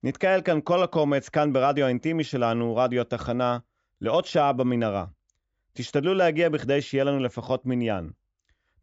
נתקהל כאן כל הקומץ, כאן ברדיו האינטימי שלנו, רדיו התחנה, לעוד שעה במנהרה. תשתדלו להגיע בכדי שיהיה לנו לפחות מניין.